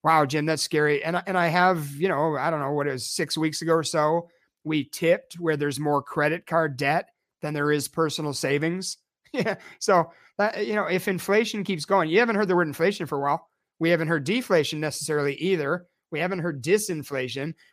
Wow, Jim, that's scary. And and I have, you know, I don't know what it was 6 weeks ago or so, we tipped where there's more credit card debt. And there is personal savings, Yeah. so uh, you know if inflation keeps going. You haven't heard the word inflation for a while. We haven't heard deflation necessarily either. We haven't heard disinflation.